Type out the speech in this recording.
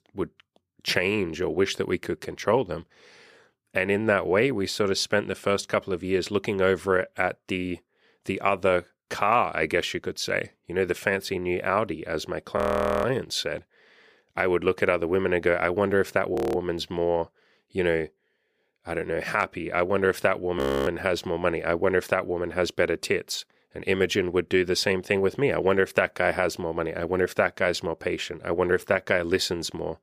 would change or wish that we could control them and in that way we sort of spent the first couple of years looking over at the the other car i guess you could say you know the fancy new audi as my clients said i would look at other women and go i wonder if that woman's more you know i don't know happy i wonder if that woman has more money i wonder if that woman has better tits and Imogen would do the same thing with me. I wonder if that guy has more money. I wonder if that guy's more patient. I wonder if that guy listens more.